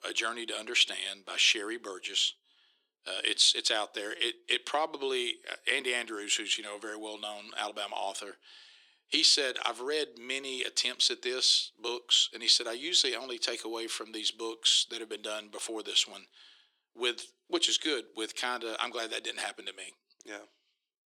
A Journey to Understand* by Sherry Burgess. Uh, it's it's out there. It it probably Andy Andrews, who's you know a very well known Alabama author. He said I've read many attempts at this books and he said I usually only take away from these books that have been done before this one with which is good with kind of I'm glad that didn't happen to me. Yeah.